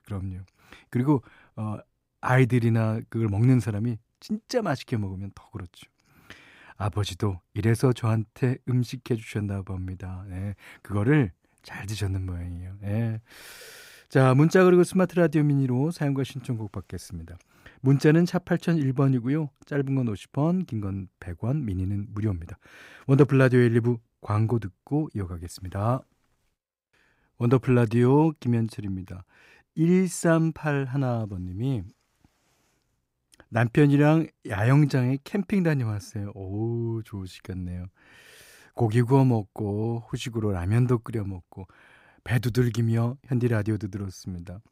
그럼요. 그리고, 어, 아이들이나 그걸 먹는 사람이 진짜 맛있게 먹으면 더 그렇죠. 아버지도 이래서 저한테 음식해주셨나 봅니다. 네. 그거를, 잘 드셨는 모양이에요 네. 자 문자 그리고 스마트 라디오 미니로 사용과 신청곡 받겠습니다 문자는 차 8001번이고요 짧은 건 50원 긴건 100원 미니는 무료입니다 원더플라디오 1리브 광고 듣고 이어가겠습니다 원더플라디오 김현철입니다 1381번님이 남편이랑 야영장에 캠핑 다녀왔어요 오 좋으시겠네요 고기 구워 먹고, 후식으로 라면도 끓여 먹고, 배 두들기며 현디 라디오도 들었습니다.